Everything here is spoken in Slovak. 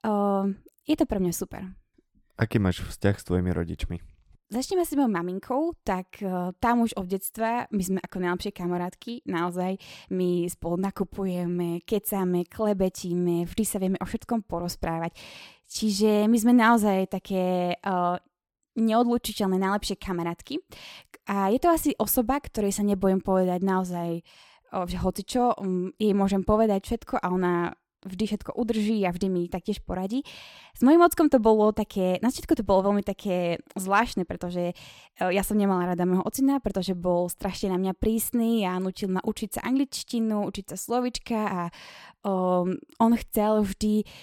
Uh, je to pre mňa super. Aký máš vzťah s tvojimi rodičmi? Začneme s mojou maminkou, tak uh, tam už od detstva, my sme ako najlepšie kamarátky, naozaj. My spolu nakupujeme, kecáme, klebetíme, vždy sa vieme o všetkom porozprávať. Čiže my sme naozaj také uh, neodlučiteľné, najlepšie kamarátky. A je to asi osoba, ktorej sa nebojím povedať naozaj, uh, že hocičo, um, jej môžem povedať všetko a ona vždy všetko udrží a vždy mi taktiež poradí. S mojim otcom to bolo také, na začiatku to bolo veľmi také zvláštne, pretože ja som nemala rada môjho otcina, pretože bol strašne na mňa prísny a nutil ma učiť sa angličtinu, učiť sa slovička a um, on chcel vždy